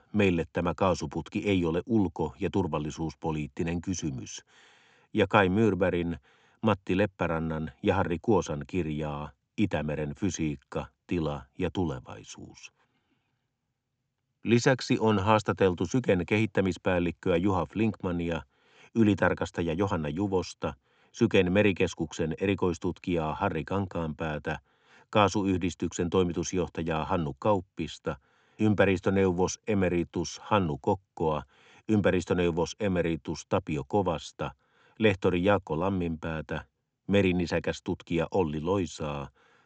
meille tämä kaasuputki ei ole ulko- ja turvallisuuspoliittinen kysymys ja Kai Myrberin, Matti Leppärannan ja Harri Kuosan kirjaa, Itämeren fysiikka, tila ja tulevaisuus. Lisäksi on haastateltu Syken kehittämispäällikköä Juha Flinkmania, ylitarkastaja Johanna Juvosta, Syken Merikeskuksen erikoistutkijaa Harri Kankaan kaasuyhdistyksen toimitusjohtajaa Hannu Kauppista, ympäristöneuvos Emeritus Hannu Kokkoa, ympäristöneuvos Emeritus Tapio Kovasta, Lehtori Jaakko Lamminpäätä, merinisäkästutkija Olli Loisaa,